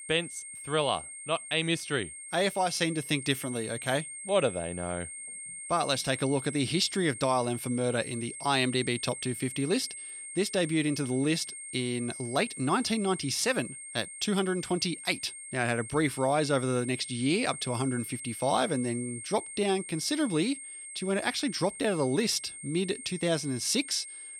thriller, not a mystery. AFI seem to think differently, okay? What do they know? Well, let's take a look at the history of dial m for murder in the imdb top 250 list this debuted into the list in late 1997 at 228 now it had a brief rise over the next year up to 155 and then dropped down considerably to when it actually dropped out of the list mid 2006